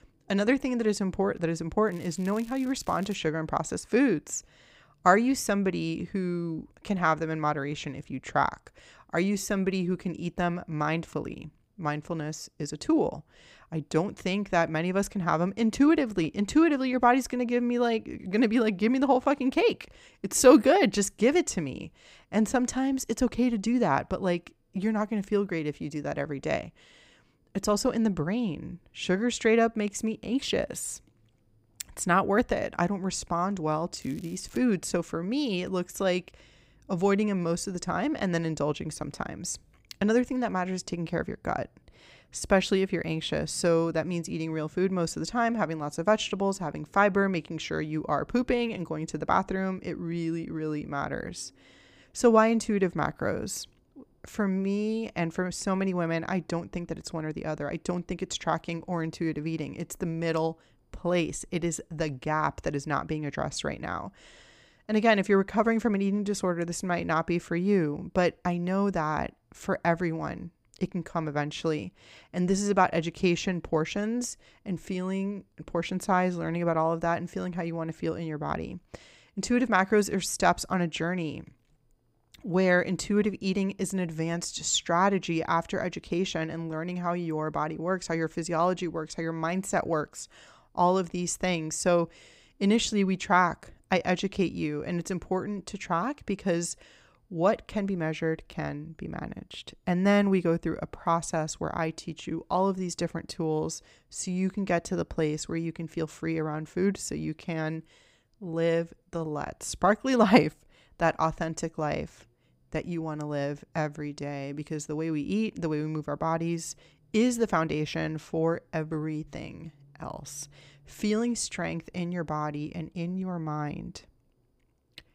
Another thing that is important that is important is knowing how you respond to sugar and processed foods. Are you somebody who can have them in moderation if you track? Are you somebody who can eat them mindfully? Mindfulness is a tool. I don't think that many of us can have them intuitively. Intuitively, your body's going to give me, like, going to be like, give me the whole fucking cake. It's so good. Just give it to me. And sometimes it's okay to do that, but like, you're not going to feel great if you do that every day. It's also in the brain. Sugar straight up makes me anxious. It's not worth it. I don't respond well to these foods. So for me, it looks like avoiding them most of the time and then indulging sometimes. Another thing that matters is taking care of your gut, especially if you're anxious. So that means eating real food most of the time, having lots of vegetables, having fiber, making sure you are pooping and going to the bathroom. It really, really matters. So, why intuitive macros? For me and for so many women, I don't think that it's one or the other. I don't think it's tracking or intuitive eating. It's the middle place, it is the gap that is not being addressed right now. And again, if you're recovering from an eating disorder, this might not be for you, but I know that for everyone, it can come eventually. And this is about education portions and feeling portion size, learning about all of that and feeling how you want to feel in your body. Intuitive macros are steps on a journey where intuitive eating is an advanced strategy after education and learning how your body works, how your physiology works, how your mindset works, all of these things. So initially, we track. I educate you, and it's important to track because what can be measured can be managed. And then we go through a process where I teach you all of these different tools so you can get to the place where you can feel free around food so you can live the let sparkly life, that authentic life that you want to live every day because the way we eat, the way we move our bodies is the foundation for everything else. Feeling strength in your body and in your mind